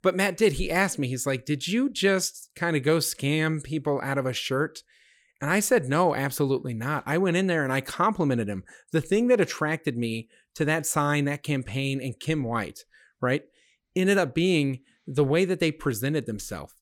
but matt did he asked me he's like did you just kind of go scam people out of a shirt and i said no absolutely not i went in there and i complimented him the thing that attracted me to that sign, that campaign, and Kim White, right? Ended up being the way that they presented themselves.